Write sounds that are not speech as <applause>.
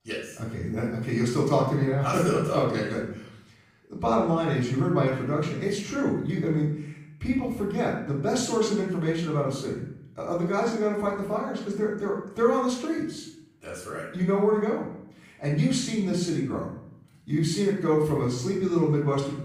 Yes. Okay. Okay. You'll still talk to me now. i still talk <laughs> Okay. To good. You. The bottom line is, you heard my introduction. It's true. You, I mean, people forget the best source of information about a city are the guys who've got to fight the fires because they're they they're on the streets. That's right. You know where to go, and you've seen this city grow. You've seen it go from a sleepy little midwestern